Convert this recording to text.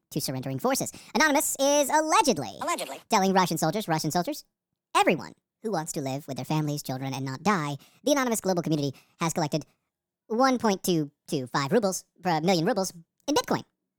to surrendering forces. Anonymous is allegedly, allegedly telling Russian soldiers, Russian soldiers, everyone who wants to live with their families, children, and not die, the anonymous global community has collected 1.225 rubles per million rubles in Bitcoin